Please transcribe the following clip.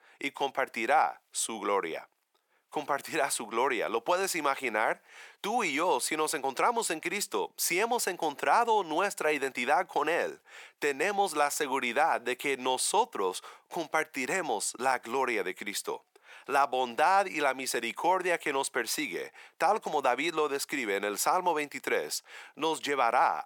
Y compartirá su gloria. Compartirá su gloria, ¿lo puedes imaginar? Tú y yo, si nos encontramos en Cristo, si hemos encontrado nuestra identidad con Él, tenemos la seguridad de que nosotros compartiremos la gloria de Cristo. La bondad y la misericordia que nos persigue, tal como David lo describe en el Salmo 23, nos llevará